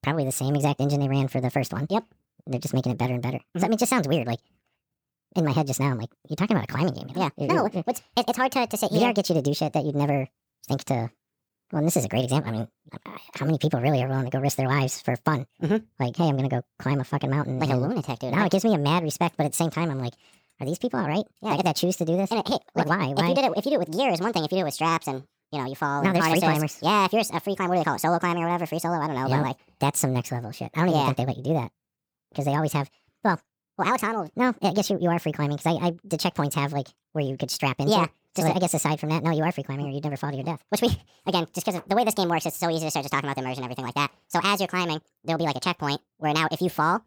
probably the same exact engine they ran for the first one yep they're just making it better and better mm-hmm. so i mean it just sounds weird like in my head just now i'm like you're talking about a climbing game you know yeah you're, no you're, you're, it's, it's hard to, to say vr gets you to do shit that you'd never think to well and this is a great example i mean I, I, how many people really are willing to go risk their lives for fun mm-hmm. like hey i'm gonna go climb a fucking mountain like a lunatic dude no I... it gives me a mad respect but at the same time i'm like are these people all right yeah, that, that choose to do this and it, hey look, like why? why if you did it if you do it with gear is one thing if you do it with straps and you know you fall no and there's harnesses. free climbers yeah if you're a free climber, what do they call it solo climbing or whatever free solo i don't know you but know, like that's some next level shit i don't even yeah. think they let you do that because they always have well well alex honnold no i guess you you are free climbing because i i did checkpoints have like where you could strap into. yeah so just a, I guess aside from that, no, you are free climbing or you'd never fall to your death. Which we, again, just because of the way this game works, it's so easy to start just talking about the immersion, and everything like that. So as you're climbing, there'll be like a checkpoint where now if you fall,